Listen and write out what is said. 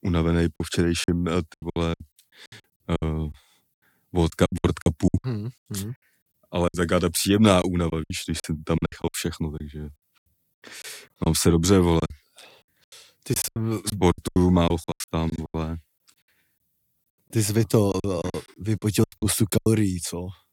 unavený po včerejším, ty vole, uh, world cup, world cupu. Hmm. Hmm. Ale je taká ta příjemná únava, víš, když jsem tam nechal všechno, takže mám se dobře, vole. Ty jsi... Sportuju, málo tam, vole. Ty jsi vy to vypotil spoustu kalorií, co?